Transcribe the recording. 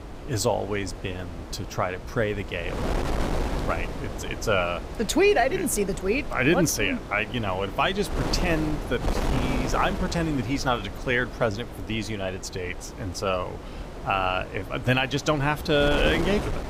has always been to try to pray the gay away. Right, it's it's a the tweet. I didn't it, see the tweet. I didn't what? see it. I you know, and if I just pretend that he's, I'm pretending that he's not a declared president for these United States, and so uh, if then I just don't have to engage with it,